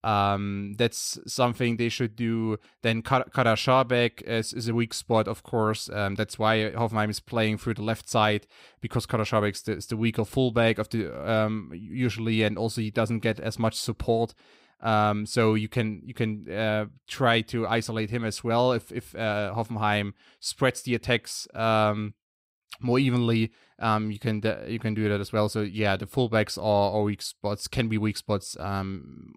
um, that's something they should do. Then Kar- karashabek is, is a weak spot, of course. Um, that's why Hoffenheim is playing through the left side because Karabeg is, is the weaker fullback of the um, usually, and also he doesn't get as much support. Um, so you can you can uh, try to isolate him as well if if uh, Hoffenheim spreads the attacks. Um, more evenly, um, you can uh, you can do that as well. So yeah, the fullbacks are, are weak spots can be weak spots um,